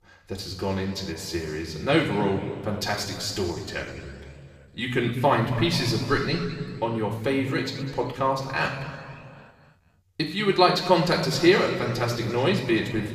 that has gone into this series and overall fantastic storytelling. You can find pieces of Britney on your favourite podcast app. If you would like to contact us here at Fantastic Noise, be it with